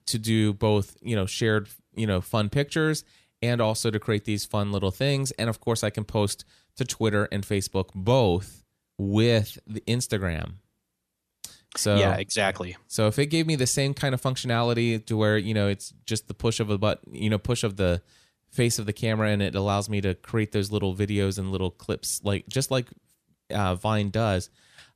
to do both you know shared you know fun pictures and also to create these fun little things and of course I can post to Twitter and Facebook both. With the Instagram. So, yeah, exactly. So, if it gave me the same kind of functionality to where, you know, it's just the push of a button, you know, push of the face of the camera and it allows me to create those little videos and little clips, like just like uh, Vine does. Uh,